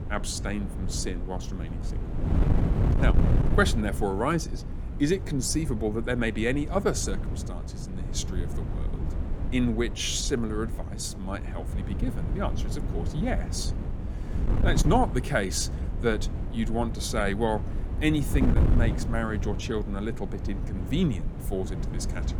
abstain from sin whilst remaining single now the question therefore arises is it conceivable that there may be any other circumstances in the history of the world in which similar advice might helpfully be given and the answer is of course yes now it's not the case that you'd want to say well Anything that makes marriage or children a little bit inconvenient falls into this